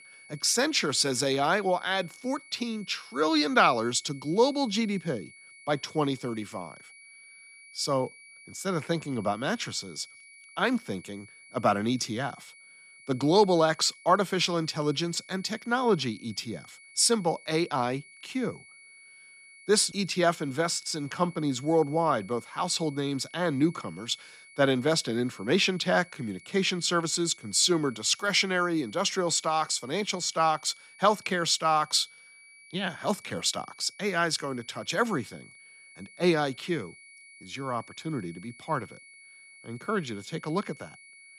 Accenture says AI will add $14 trillion to global GDP by 2035. So Instead of thinking about mattresses, I'm thinking about an ETF. The Global X Artificial Intelligence and Technology ETF, symbol AIQ. This ETF invests in companies worldwide, both household names and newcomers, that invest in information tech, communication services, consumer discretionary, industrial stocks, financial stocks, healthcare stocks. Yeah, yeah healthcare stocks. AI is going to touch everything, and AIQ. Is your opportunity to be part of it? I encourage you to take a look at that.